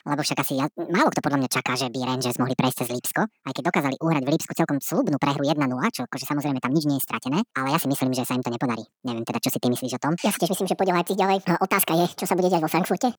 lebo však asi ja, málo kto podľa mňa čaká, že by Rangers mohli prejsť cez Lipsko, aj keď dokázali úhrať v Lipsku celkom slubnú prehru 1-0 čo akože samozrejme tam nič nie je stratené ale ja si myslím, že sa im to nepodarí. Neviem teda, čo si ty myslíš o tom. Ja si tiež myslím, že pôjde Leipzig ďalej. Otázka je, čo sa bude diať vo Frankfurte,